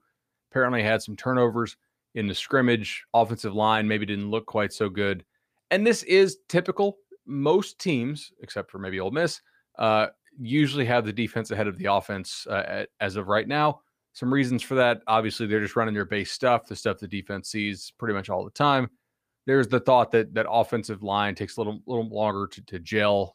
apparently had some turnovers in the scrimmage. Offensive line maybe didn't look quite so good. And this is typical. Most teams, except for maybe Ole Miss, uh, Usually have the defense ahead of the offense uh, at, as of right now. Some reasons for that: obviously, they're just running their base stuff—the stuff the defense sees pretty much all the time. There's the thought that that offensive line takes a little, little longer to, to gel